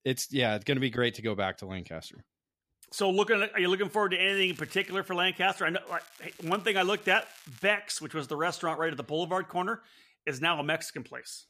it's yeah it's going to be great to go back to Lancaster. So looking at, are you looking forward to anything in particular for Lancaster? I know like, one thing I looked at Beck's, which was the restaurant right at the boulevard corner is now a Mexican place